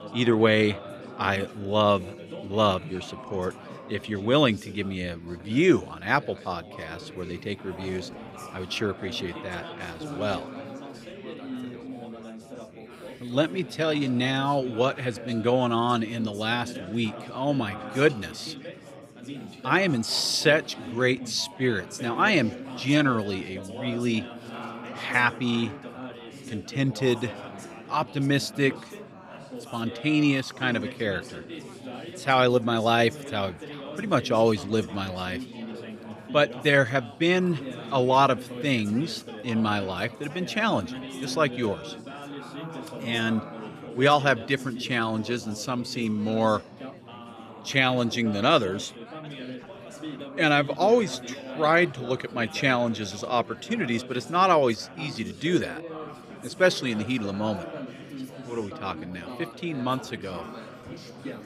Either way, I love, love your support. If you're willing to give me a review on Apple Podcasts where they take reviews, I would sure appreciate that as well. But let me tell you now what has been going on in the last week. Oh, my goodness. I am in such great spirits. Now, I am generally a really happy, contented, optimistic, spontaneous kind of a character. It's how I live my life. It's how I've pretty much always lived my life. But there have been a lot of things in my life that have been challenging, just like yours. And we all have different challenges, and some seem more challenging than others. And I've always tried to look at my challenges as opportunities, but it's not always easy to do that, especially in the heat of the moment. What are we talking now? 15 months ago,